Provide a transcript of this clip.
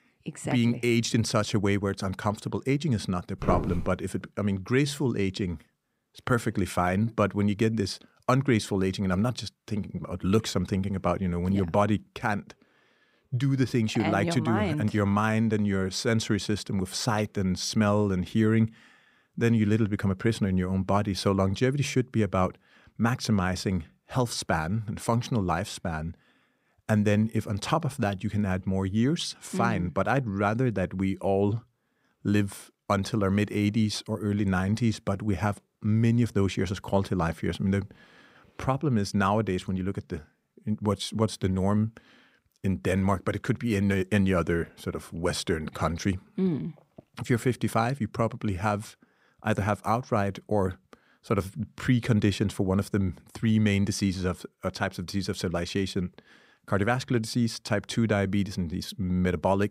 exactly. being aged in such a way where it's uncomfortable. Aging is not the problem, but if it, I mean, graceful aging is perfectly fine, but when you get this... Ungraceful aging, and I'm not just thinking about looks, I'm thinking about you know, when yeah. your body can't do the things you'd and like to mind. do, and your mind and your sensory system with sight and smell and hearing, then you little become a prisoner in your own body. So, longevity should be about maximizing health span and functional lifespan. And then, if on top of that, you can add more years, fine, mm. but I'd rather that we all live until our mid 80s or early 90s, but we have. Many of those years as quality life years. I mean, the problem is nowadays when you look at the what's what's the norm in Denmark, but it could be in a, any other sort of Western country. Mm. If you're 55, you probably have either have outright or sort of preconditions for one of the three main diseases of or types of disease of civilization: cardiovascular disease, type two diabetes, and these